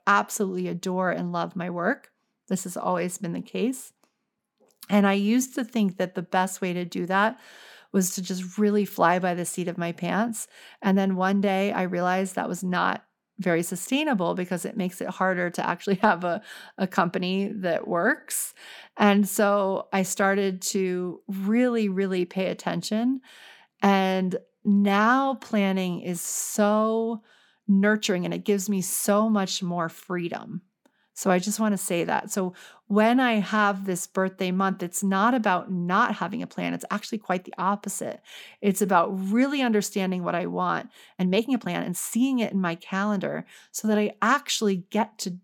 absolutely adore and love my work. This has always been the case. And I used to think that the best way to do that was to just really fly by the seat of my pants. And then one day I realized that was not very sustainable because it makes it harder to actually have a, a company that works. And so I started to really, really pay attention. And now, planning is so nurturing and it gives me so much more freedom. So, I just want to say that. So, when I have this birthday month, it's not about not having a plan. It's actually quite the opposite. It's about really understanding what I want and making a plan and seeing it in my calendar so that I actually get to